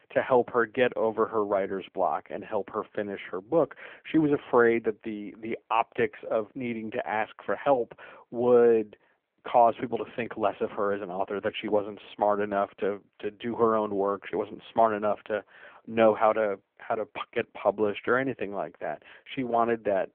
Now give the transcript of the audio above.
to help her get over her writer's block and help her finish her book. She was afraid that the, the optics of needing to ask for help would cause people to think less of her as an author that she wasn't smart enough to, to do her own work she wasn't smart enough to know how to how to get published or anything like that she wanted that